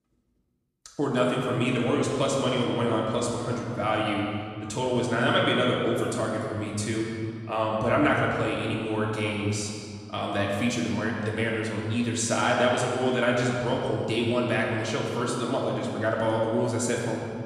Or nothing for me the oreos plus money on the money line plus 100 value the total was nine that might be another over target for me too um but i'm not going to play any more games um that feature the mar- the manners on either side that was a rule that i just broke on day one back on the show first of the month i just forgot about all the rules i set for